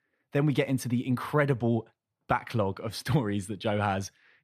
Then we get into the incredible backlog of stories that Joe has,